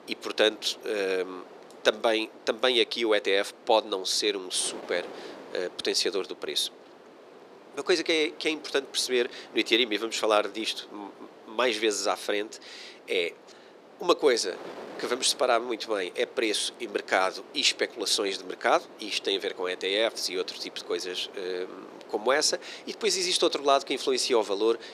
e, portanto, uh, também, também aqui o ETF pode não ser um super uh, potenciador do preço uma coisa que é, que é importante perceber no Ethereum e vamos falar disto mais vezes à frente é uma coisa que vamos separar muito bem é preço e mercado e especulações de mercado e isto tem a ver com ETFs e outro tipo de coisas um, como essa e depois existe outro lado que influencia o valor